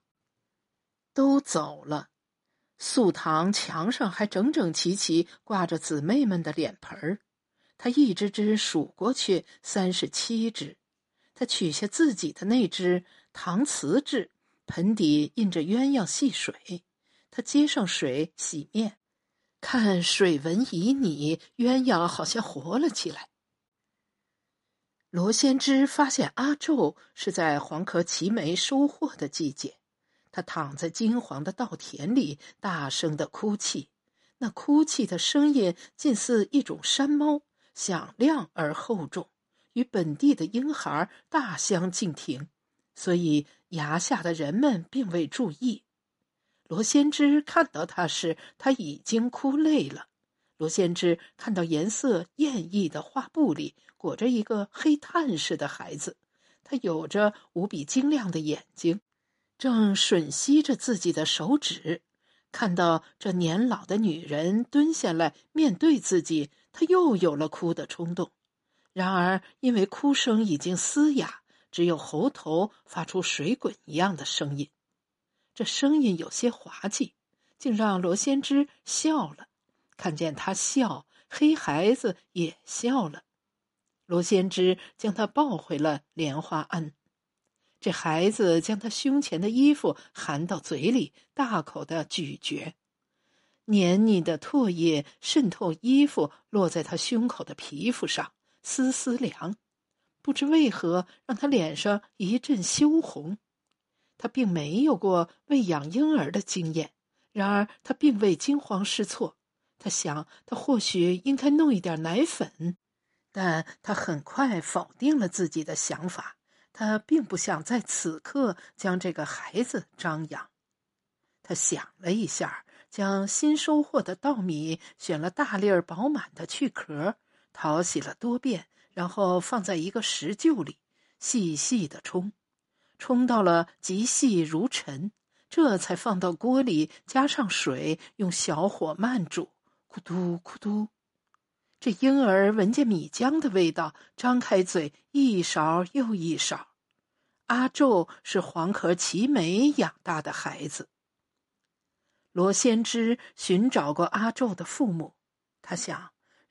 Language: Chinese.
。”都走了。素堂墙上还整整齐齐挂着姊妹们的脸盆儿，他一只只数过去，三十七只。他取下自己的那只，搪瓷制，盆底印着鸳鸯戏水。他接上水洗面，看水纹旖旎，鸳鸯好像活了起来。罗仙芝发现阿寿是在黄壳奇梅收获的季节。他躺在金黄的稻田里，大声的哭泣。那哭泣的声音近似一种山猫，响亮而厚重，与本地的婴孩大相径庭，所以崖下的人们并未注意。罗先知看到他时，他已经哭累了。罗先知看到颜色艳丽的画布里裹着一个黑炭似的孩子，他有着无比晶亮的眼睛。正吮吸着自己的手指，看到这年老的女人蹲下来面对自己，他又有了哭的冲动。然而，因为哭声已经嘶哑，只有喉头发出水滚一样的声音。这声音有些滑稽，竟让罗先知笑了。看见她笑，黑孩子也笑了。罗先知将她抱回了莲花庵。这孩子将他胸前的衣服含到嘴里，大口的咀嚼，黏腻的唾液渗透衣服，落在他胸口的皮肤上，丝丝凉，不知为何让他脸上一阵羞红。他并没有过喂养婴儿的经验，然而他并未惊慌失措。他想，他或许应该弄一点奶粉，但他很快否定了自己的想法。他并不想在此刻将这个孩子张扬。他想了一下，将新收获的稻米选了大粒儿饱满的去壳，淘洗了多遍，然后放在一个石臼里细细的冲，冲到了极细如尘，这才放到锅里加上水，用小火慢煮，咕嘟咕嘟。这婴儿闻见米浆的味道，张开嘴，一勺又一勺。阿宙是黄壳齐眉养大的孩子。罗先知寻找过阿宙的父母，他想